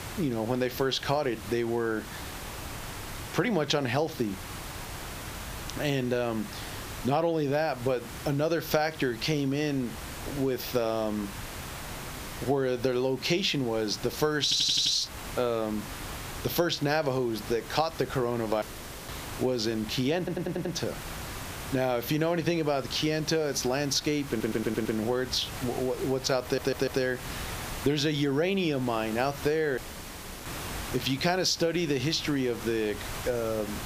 you know, when they first caught it, they were pretty much unhealthy. And um, not only that, but another factor came in, with um where their location was the first um, the first navajos that caught the coronavirus was in kienta now if you know anything about kienta its landscape and where it's wh- what's out there there's a uranium mine out there if you kind of study the history of the